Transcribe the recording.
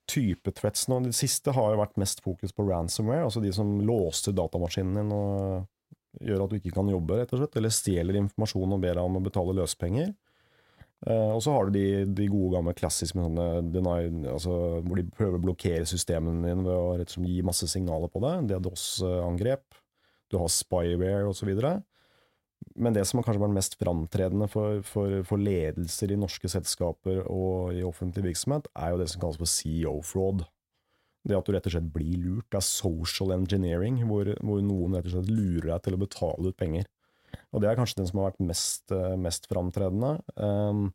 type threats nå. De siste har jo vært mest fokus på ransomware, altså de som låser datamaskinene inn. og Gjør at du ikke kan jobbe, rett og slett, eller stjeler informasjon og ber deg om å betale løsepenger. Eh, så har du de, de gode gamle, klassiske, altså hvor de prøver å blokkere systemene dine ved å rett og slett, gi masse signaler på det. De hadde også angrep. Du har Spyware osv. Men det som har kanskje vært mest framtredende for, for, for ledelser i norske selskaper og i offentlig virksomhet, er jo det som kalles for CEO-flaud. Det at du rett og slett blir lurt. Det er social engineering, hvor, hvor noen rett og slett lurer deg til å betale ut penger. Og Det er kanskje den som har vært mest, mest framtredende.